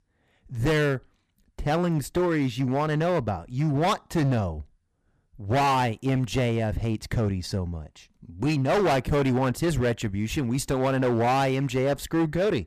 they're telling stories you want to know about. You want to know why MJF hates Cody so much. We know why Cody wants his retribution. We still want to know why MJF screwed Cody.